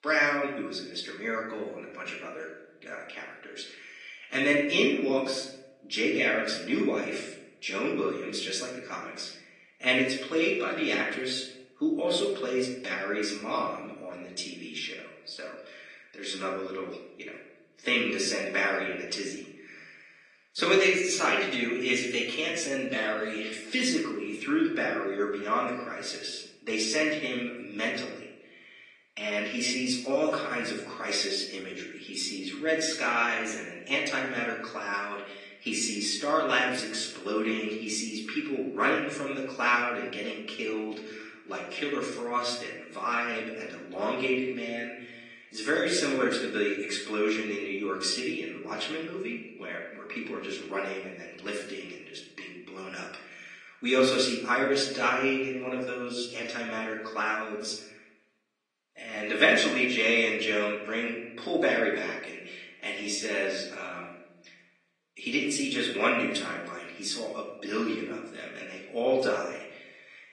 Brown who is a Mr. Miracle and a bunch of other uh, characters and then in walks Jay Garrick's new wife Joan Williams just like the comics and it's played by the actress who also plays Barry's mom on the TV show so there's another little you know Thing to send Barry in a tizzy. So, what they decide to do is if they can't send Barry physically through the barrier beyond the crisis, they send him mentally. And he sees all kinds of crisis imagery. He sees red skies and an antimatter cloud. He sees Star Labs exploding. He sees people running from the cloud and getting killed, like Killer Frost and Vibe and Elongated Man. It's very similar to the explosion in New York City in the Watchmen movie, where where people are just running and then lifting and just being blown up. We also see Iris dying in one of those antimatter clouds. And eventually Jay and Joan bring pull Barry back and and he says um, he didn't see just one new timeline. He saw a billion of them, and they all die